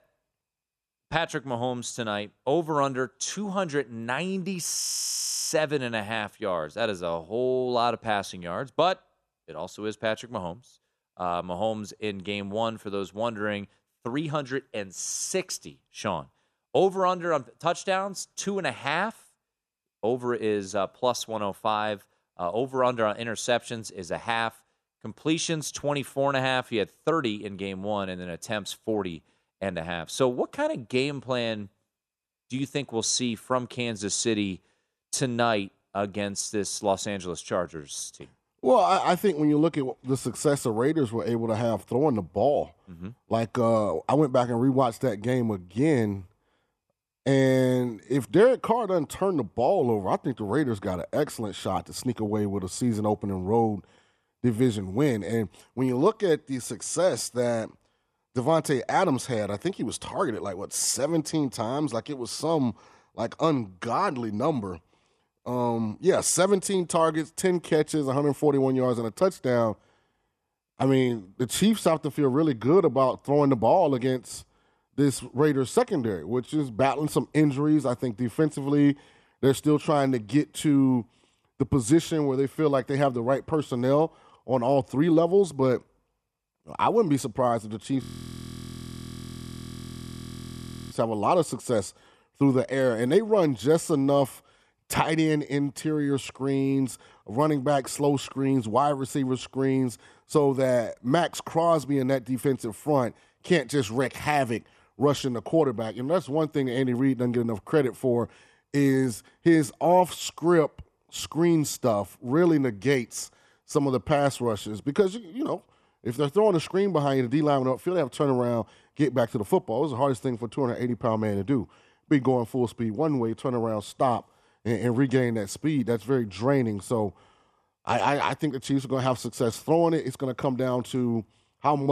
patrick mahomes tonight over under 297 and a half yards that is a whole lot of passing yards but it also is patrick mahomes uh, mahomes in game one for those wondering 360 sean over under on touchdowns two and a half over is uh, plus 105 uh, over under on interceptions is a half completions 24 and a half he had 30 in game one and then attempts 40 and a half. So, what kind of game plan do you think we'll see from Kansas City tonight against this Los Angeles Chargers team? Well, I think when you look at the success the Raiders were able to have throwing the ball, mm-hmm. like uh, I went back and rewatched that game again. And if Derek Carr doesn't turn the ball over, I think the Raiders got an excellent shot to sneak away with a season opening road division win. And when you look at the success that devonte adams had i think he was targeted like what 17 times like it was some like ungodly number um yeah 17 targets 10 catches 141 yards and a touchdown i mean the chiefs have to feel really good about throwing the ball against this Raiders secondary which is battling some injuries i think defensively they're still trying to get to the position where they feel like they have the right personnel on all three levels but I wouldn't be surprised if the Chiefs have a lot of success through the air. And they run just enough tight end interior screens, running back slow screens, wide receiver screens, so that Max Crosby in that defensive front can't just wreak havoc rushing the quarterback. And that's one thing Andy Reid doesn't get enough credit for, is his off-script screen stuff really negates some of the pass rushes. Because, you know, if they're throwing a screen behind you, the D-line up, feel they have a turnaround. Get back to the football. It was the hardest thing for two hundred eighty pound man to do. Be going full speed one way, turn around, stop, and, and regain that speed. That's very draining. So, I I, I think the Chiefs are going to have success throwing it. It's going to come down to how